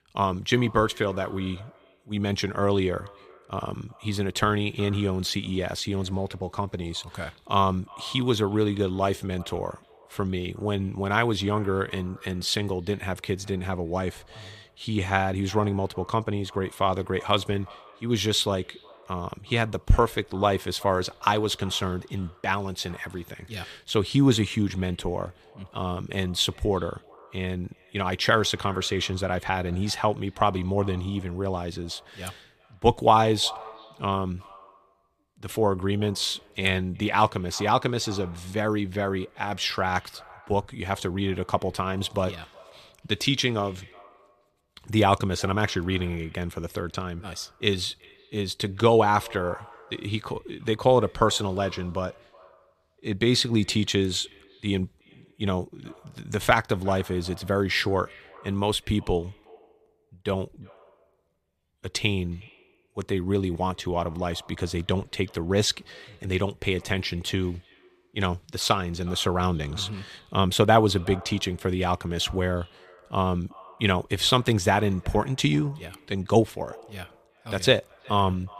Um, Jimmy Birchfield that we we mentioned earlier. Um, he's an attorney and he owns CES. He owns multiple companies. Okay. Um, he was a really good life mentor. For me, when when I was younger and and single, didn't have kids, didn't have a wife. Mm-hmm. He had he was running multiple companies, great father, great husband. He was just like um he had the perfect life as far as I was concerned in balance and everything. Yeah. So he was a huge mentor, mm-hmm. um, and supporter. And, you know, I cherish the conversations that I've had and he's helped me probably more than he even realizes. Yeah. wise. Um the four agreements and the alchemist the alchemist is a very very abstract book you have to read it a couple times but yeah. the teaching of the alchemist and i'm actually reading it again for the third time nice. is is to go after he call, they call it a personal legend but it basically teaches the you know the fact of life is it's very short and most people don't attain what they really want to out of life is because they don't take the risk and they don't pay attention to, you know, the signs and the surroundings. Mm-hmm. Um, so that was a big teaching for the alchemists Where, um, you know, if something's that important to you, yeah. then go for it. Yeah, Hell that's yeah. it. Um,